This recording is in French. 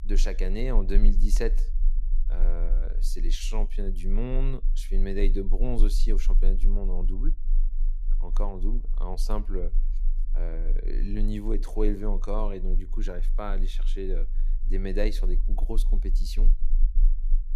de chaque année, en 2017, euh, c'est les championnats du monde. Je fais une médaille de bronze aussi aux championnats du monde en double. Encore en double. En simple, euh, le niveau est trop élevé encore et donc du coup, j'arrive pas à aller chercher euh, des médailles sur des grosses compétitions.